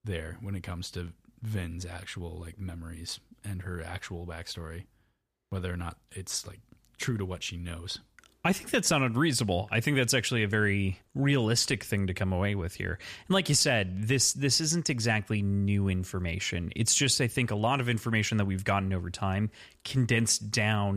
there when it comes to Vin's actual like memories and her actual backstory, whether or not it's like true to what she knows i think that's sounded reasonable i think that's actually a very realistic thing to come away with here and like you said this, this isn't exactly new information it's just i think a lot of information that we've gotten over time condensed